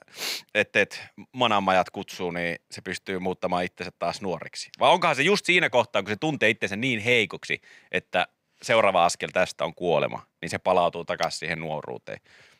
että et, et manan majat kutsuu, niin se pystyy muuttamaan itsensä taas nuoriksi. Vai onkohan se just siinä kohtaa, kun se tuntee itsensä niin heikoksi, että seuraava askel tästä on kuolema, niin se palautuu takaisin siihen nuoruuteen.